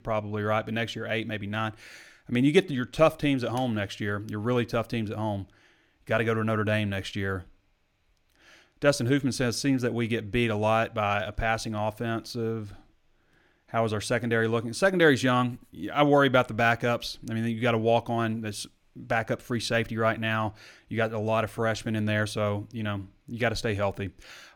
probably right, but next year eight, maybe nine. I mean, you get your tough teams at home next year. Your really tough teams at home. Got to go to Notre Dame next year. Dustin Hoofman says seems that we get beat a lot by a passing offensive. How is our secondary looking? Secondary's young. I worry about the backups. I mean, you got to walk on this backup free safety right now you got a lot of freshmen in there so you know you got to stay healthy